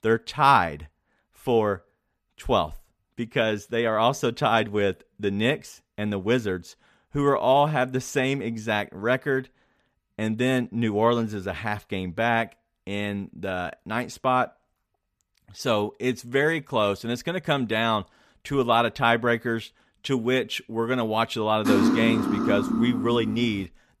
they're tied for 12th because they are also tied with the Knicks and the Wizards, who are all have the same exact record. And then New Orleans is a half game back in the ninth spot. So it's very close. And it's going to come down to a lot of tiebreakers to which we're going to watch a lot of those games because we really need